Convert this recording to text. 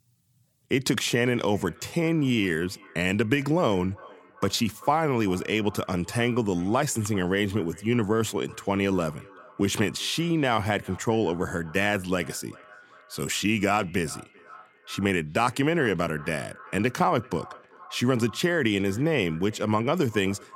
it took Shannon over 10 years and a big loan, but she finally was able to untangle the licensing arrangement with Universal in 2011, which meant she now had control over her dad's legacy. So she got busy. She made a documentary about her dad and a comic book. She runs a charity in his name, which, among other things,